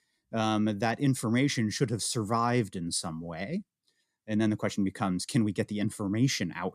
um, that information should have survived in some way and then the question becomes can we get the information